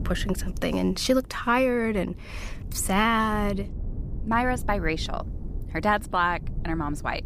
pushing something and she looked tired and sad myra's biracial her dad's black and her mom's